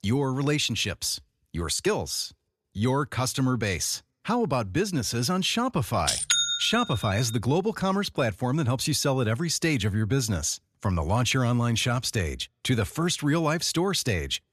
Your relationships, your skills, your customer base how about businesses on shopify shopify is the global commerce platform that helps you sell at every stage of your business from the launch your online shop stage to the first real-life store stage